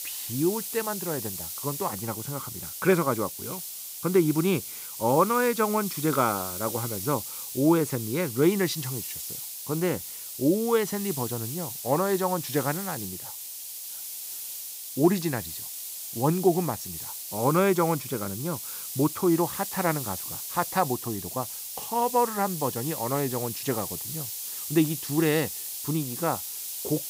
비올 때만 들어야 된다 그건 또 아니라고 생각합니다. 그래서 가져왔고요. 그런데 이분이 언어의 정원 주제가라고 하면서 오의샌리의 레인을 신청해 주셨어요. 그런데 오의샌리 버전은요 언어의 정원 주제가는 아닙니다. 오리지널이죠 원곡은 맞습니다. 언어의 정원 주제가는요, 모토이로 하타라는 가수가, 하타 모토이로가 커버를 한 버전이 언어의 정원 주제가거든요. 근데 이 둘의 분위기가